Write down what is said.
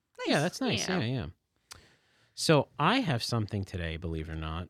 Yeah, that's nice. Yeah, yeah. yeah. So, I have something today, believe it or not,